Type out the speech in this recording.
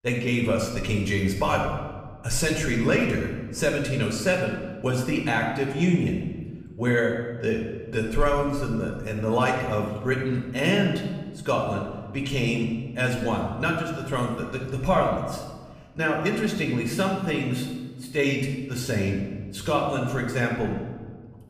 that gave us the King James Bible. A century later, 1707 was the act of Union, where the the thrones and the, and the like of Britain and Scotland became as one, not just the thrones, the, the, the parliaments. Now, interestingly, some things stayed the same. Scotland, for example,